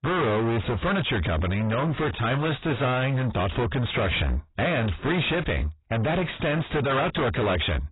Burrow is a furniture company known for timeless design and thoughtful construction and free shipping, and that extends to their outdoor collection.